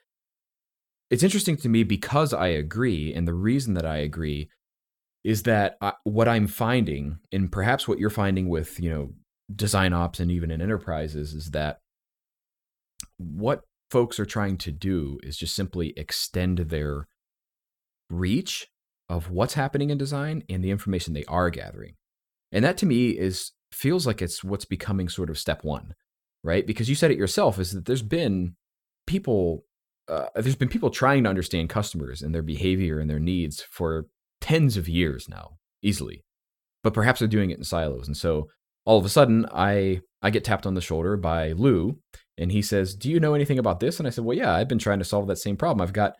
it's interesting to me because I agree and the reason that I agree is that I, what I'm finding and perhaps what you're finding with, you know, design ops and even in enterprises is that what folks are trying to do is just simply extend their reach of what's happening in design and the information they are gathering. And that to me is feels like it's what's becoming sort of step 1, right? Because you said it yourself is that there's been people uh, there's been people trying to understand customers and their behavior and their needs for tens of years now easily but perhaps they're doing it in silos and so all of a sudden i i get tapped on the shoulder by lou and he says do you know anything about this and i said well yeah i've been trying to solve that same problem i've got